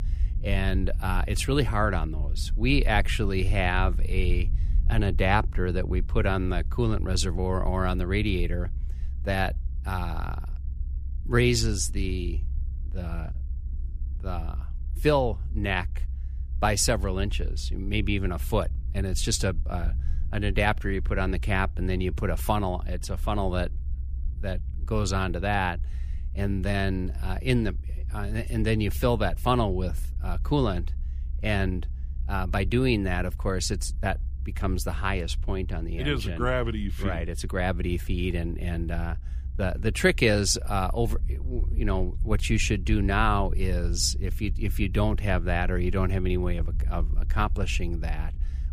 and uh, it's really hard on those we actually have a an adapter that we put on the coolant reservoir or on the radiator that uh, raises the, the the fill neck by several inches, maybe even a foot. And it's just a, uh, an adapter you put on the cap, and then you put a funnel. It's a funnel that that goes onto that, and then uh, in the uh, and then you fill that funnel with uh, coolant. And uh, by doing that, of course, it's that. Becomes the highest point on the it engine. It is a gravity feed, right? It's a gravity feed, and and uh, the the trick is uh, over. You know what you should do now is if you if you don't have that or you don't have any way of, of accomplishing that,